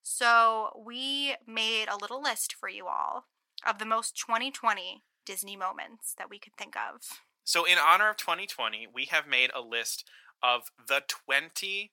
So, we made a little list for you all of the most 2020 Disney moments that we could think of. So, in honor of 2020, we have made a list of the 20